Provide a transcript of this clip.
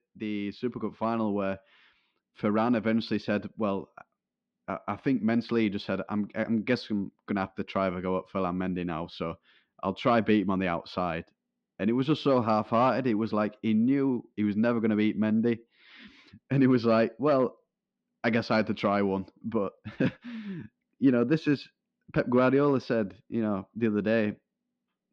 Super Cup final where Ferran eventually said, well, I think mentally he just said, I'm, I'm guessing I'm going to have to try to go up for and like Mendy now. So I'll try beat him on the outside. And it was just so half-hearted. It was like he knew he was never going to beat Mendy. And he was like, well, I guess I had to try one. But, you know, this is Pep Guardiola said, you know, the other day,